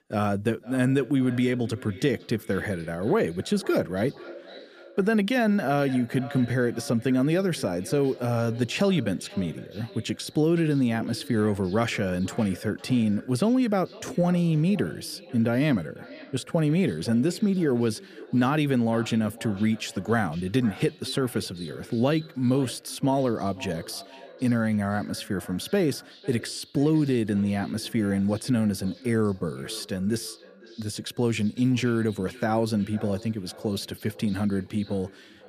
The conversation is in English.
uh, that, and that we would be able to predict if they're headed our way, which is good, right? But then again, uh, you could compare it to something on the other side. So, uh, the Chelyabinsk meteor, which exploded in the atmosphere over Russia in 2013, was only about 20 meters in diameter—just 20 meters—and this meteor was not even large enough to reach the ground. It didn't hit the surface of the Earth. Like most smaller objects entering our atmosphere from space, it exploded in the atmosphere in what's known as an airburst, and this this explosion injured over a thousand people i think it was close to 1500 people